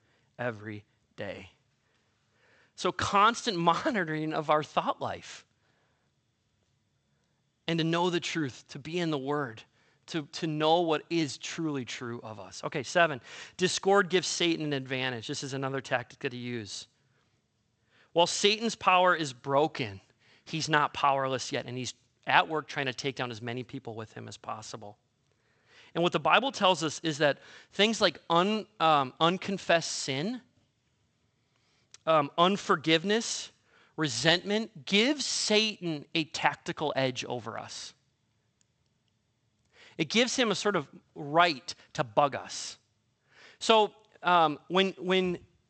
every day. So, constant monitoring of our thought life and to know the truth, to be in the Word. To, to know what is truly true of us. Okay, seven, discord gives Satan an advantage. This is another tactic that he use. While Satan's power is broken, he's not powerless yet, and he's at work trying to take down as many people with him as possible. And what the Bible tells us is that things like un, um, unconfessed sin, um, unforgiveness, resentment give Satan a tactical edge over us. It gives him a sort of right to bug us. So, um, when, when,